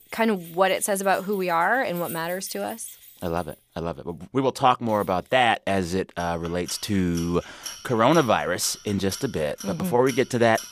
kind of what it says about who we are and what matters to us. I love it. I love it. We will talk more about that as it uh, relates to coronavirus in just a bit. But mm-hmm. before we get to that